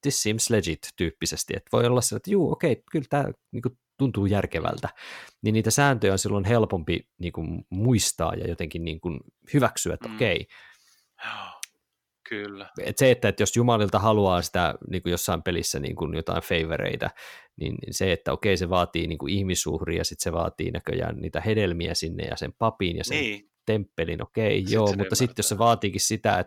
this seems legit-tyyppisesti, että voi olla se, että juu, okei, okay, kyllä tämä niinku, tuntuu järkevältä, niin niitä sääntöjä on silloin helpompi niinku, muistaa ja jotenkin niinku, hyväksyä, että mm. okei, okay. että se, että et jos Jumalilta haluaa sitä niinku, jossain pelissä niinku, jotain favoreita, niin, niin se, että okei, okay, se vaatii niinku, ihmisuhri ja sit se vaatii näköjään niitä hedelmiä sinne ja sen papin ja sen niin. temppelin, okei, okay, joo, se mutta sitten jos se vaatiikin sitä,